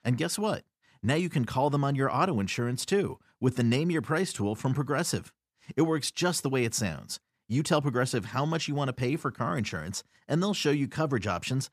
And guess what? Now you can call them on your auto insurance too with the Name Your Price tool from Progressive. It works just the way it sounds. You tell Progressive how much you want to pay for car insurance, and they'll show you coverage options